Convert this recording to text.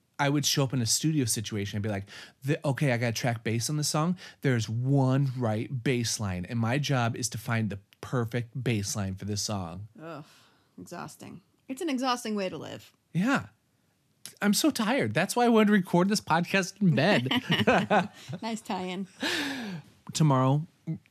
I would show up in a studio situation and be like, the, okay, I got a track bass on this song. There's one right bass line. And my job is to find the perfect bass line for this song. Ugh, exhausting. It's an exhausting way to live. Yeah. I'm so tired. That's why I wanted to record this podcast in bed. nice tie in. Tomorrow,